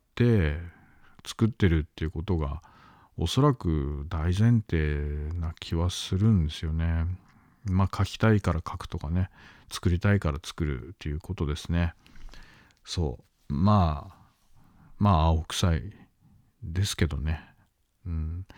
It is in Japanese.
て、作ってるっていうことがおそらく大前提な気はするんですよね。まあ書きたいから書くとかね、作りたいから作るっていうことですね。そう、まあまあ青臭いですけどね。うん